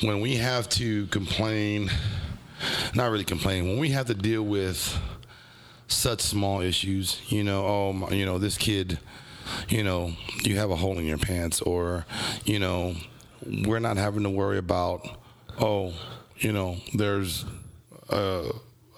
when we have to complain not really complain when we have to deal with such small issues you know oh you know this kid you know you have a hole in your pants or you know we're not having to worry about oh you know there's a uh,